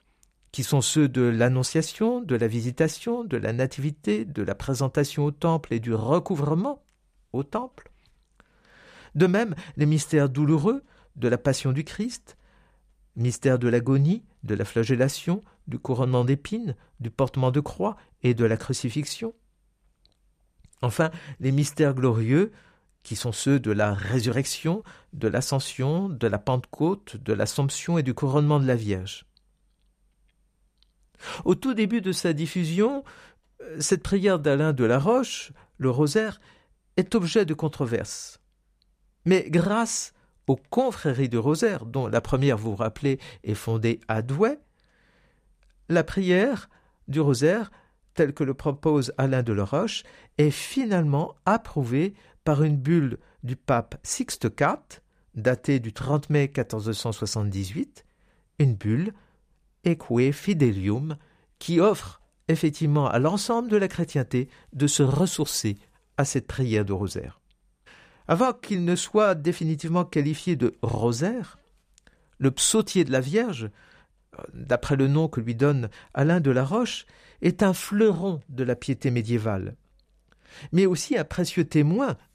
qui sont ceux de l'Annonciation, de la Visitation, de la Nativité, de la Présentation au Temple et du Recouvrement au Temple de même les mystères douloureux, de la Passion du Christ, mystères de l'agonie, de la flagellation, du couronnement d'épines, du portement de croix et de la crucifixion, Enfin, les mystères glorieux qui sont ceux de la résurrection, de l'ascension, de la Pentecôte, de l'assomption et du couronnement de la Vierge. Au tout début de sa diffusion, cette prière d'Alain de la Roche, le rosaire, est objet de controverse. Mais grâce aux confréries du rosaire dont la première vous, vous rappelez est fondée à Douai, la prière du rosaire Tel que le propose Alain de Leroche, est finalement approuvé par une bulle du pape Sixte IV, datée du 30 mai 1478, une bulle, Eque Fidelium, qui offre effectivement à l'ensemble de la chrétienté de se ressourcer à cette prière de rosaire. Avant qu'il ne soit définitivement qualifié de rosaire, le psautier de la Vierge, d'après le nom que lui donne Alain de La Roche, est un fleuron de la piété médiévale, mais aussi un précieux témoin